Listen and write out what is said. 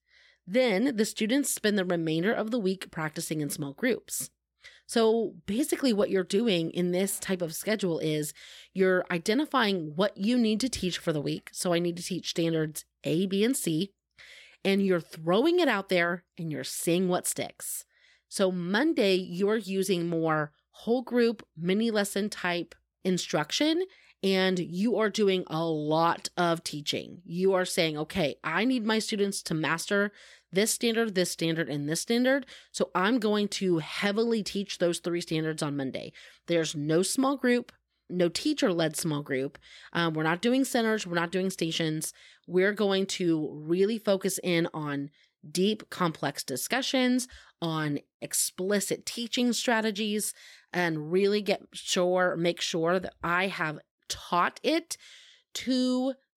Then, the students spend the remainder of the week practicing in small groups. So, basically, what you're doing in this type of schedule is you're identifying what you need to teach for the week. So, I need to teach standards A, B, and C. And you're throwing it out there and you're seeing what sticks. So Monday, you're using more whole group, mini lesson type instruction and you are doing a lot of teaching. You are saying, okay, I need my students to master this standard, this standard and this standard. So I'm going to heavily teach those three standards on Monday. There's no small group no teacher-led small group um, we're not doing centers we're not doing stations we're going to really focus in on deep complex discussions on explicit teaching strategies and really get sure make sure that i have taught it to